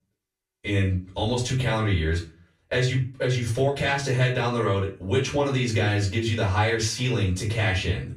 in almost two calendar years, as you as you forecast ahead down the road, which one of these guys gives you the higher ceiling to cash in?